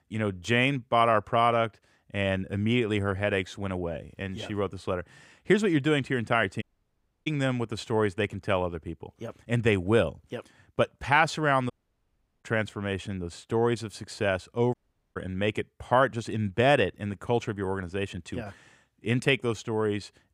You know, Jane bought our product and immediately her headaches went away and yeah. she wrote this letter. Here's what you're doing to your entire team. feeding them with the stories they can tell other people. Yep. And they will. Yep. But pass around those transformation, those stories of success over over and make it part just embed it in the culture of your organization to yeah. intake those stories